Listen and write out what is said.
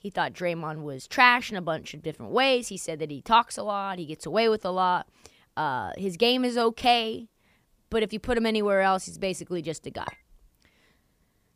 He thought Draymond was trash in a bunch of different ways. He said that he talks a lot, he gets away with a lot. Uh, his game is okay, but if you put him anywhere else, he's basically just a guy.